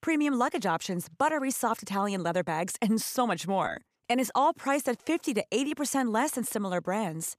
premium luggage options, buttery soft Italian leather bags, and so much more. And is all priced at fifty to eighty percent less than similar brands.